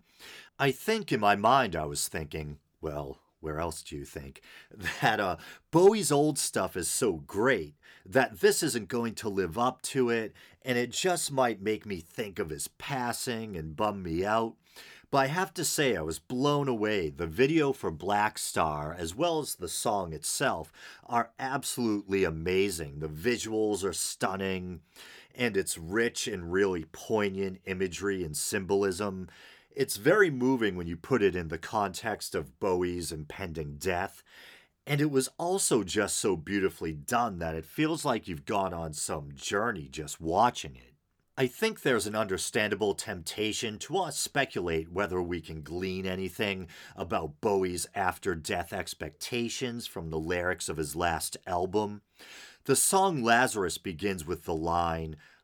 I think in my mind I was thinking, well, where else do you think that uh, bowie's old stuff is so great that this isn't going to live up to it and it just might make me think of his passing and bum me out but i have to say i was blown away the video for black star as well as the song itself are absolutely amazing the visuals are stunning and it's rich in really poignant imagery and symbolism. It's very moving when you put it in the context of Bowie's impending death, and it was also just so beautifully done that it feels like you've gone on some journey just watching it. I think there's an understandable temptation to speculate whether we can glean anything about Bowie's after death expectations from the lyrics of his last album. The song Lazarus begins with the line